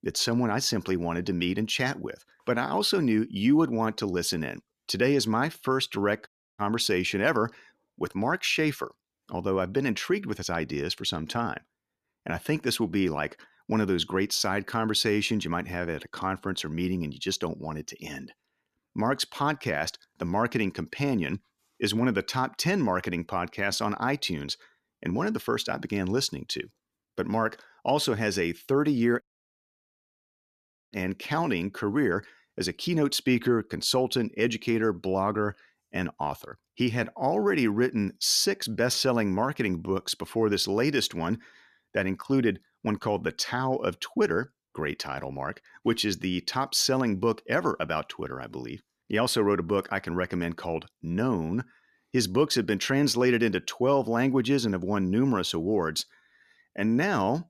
It's someone I simply wanted to meet and chat with, but I also knew you would want to listen in. Today is my first direct conversation ever with Mark Schaefer, although I've been intrigued with his ideas for some time. And I think this will be like one of those great side conversations you might have at a conference or meeting and you just don't want it to end. Mark's podcast, The Marketing Companion, is one of the top 10 marketing podcasts on iTunes and one of the first I began listening to. But Mark also has a 30-year and counting career as a keynote speaker, consultant, educator, blogger, and author. He had already written 6 best-selling marketing books before this latest one that included one called The Tao of Twitter, great title Mark, which is the top-selling book ever about Twitter, I believe. He also wrote a book I can recommend called Known His books have been translated into 12 languages and have won numerous awards. And now,